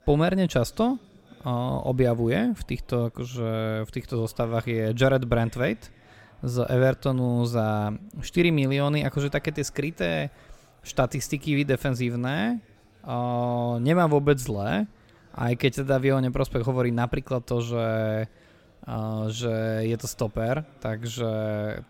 pomerne často uh, objavuje v týchto, akože, zostavách je Jared Brentwaite. Z Evertonu za 4 milióny, akože také tie skryté štatistiky defenzívne. nemá vôbec zlé. Aj keď teda jeho neprospek hovorí napríklad to, že, o, že je to stoper, takže,